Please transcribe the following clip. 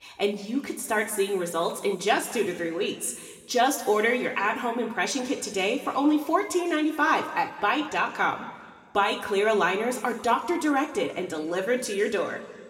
and you could start seeing results in just two to three weeks just order your at-home impression kit today for only $14.95 at bite.com bite clear aligners are doctor-directed and delivered to your door